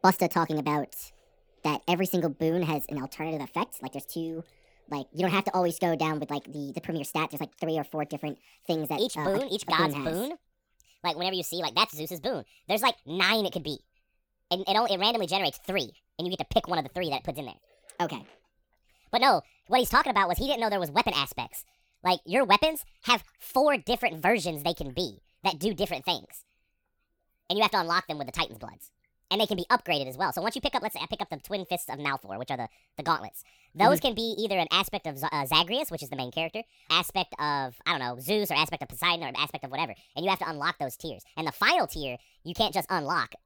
Busta talking about that every single boon has an alternative effect like there's two like you don't have to always go down with like the the premier stat there's like three or four different things that each boon uh, a, each a God's boon, boon like whenever you see like that's Zeus's boon there's like nine it could be and it only it randomly generates 3 and you get to pick one of the 3 that it puts in there. Okay. But no, what he's talking about was he didn't know there was weapon aspects. Like your weapons have four different versions they can be that do different things. And you have to unlock them with the titans bloods. And they can be upgraded as well. So once you pick up let's say I pick up the twin fists of Malfor, which are the the gauntlets those mm-hmm. can be either an aspect of Z- uh, zagreus which is the main character aspect of i don't know zeus or aspect of poseidon or aspect of whatever and you have to unlock those tiers and the final tier you can't just unlock